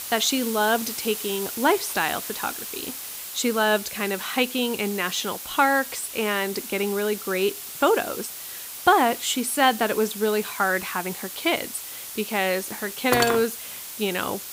that she loved taking lifestyle photography. She loved kind of hiking in national parks and getting really great photos. But she said that it was really hard having her kids because her kiddos you know